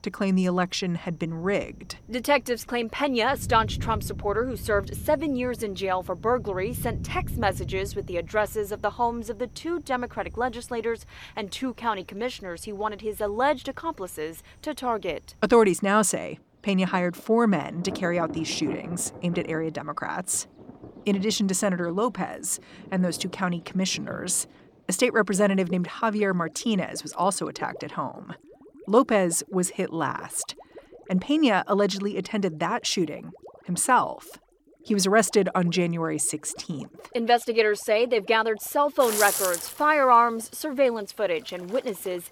To claim the election had been rigged. Detectives claim Peña, a staunch Trump supporter who served seven years in jail for burglary, sent text messages with the addresses of the homes of the two Democratic legislators and two county commissioners he wanted his alleged accomplices to target. Authorities now say Peña hired four men to carry out these shootings aimed at area Democrats. In addition to Senator Lopez and those two county commissioners, a state representative named Javier Martinez was also attacked at home. Lopez was hit last, and Pena allegedly attended that shooting himself. He was arrested on January 16th. Investigators say they've gathered cell phone records, firearms, surveillance footage, and witnesses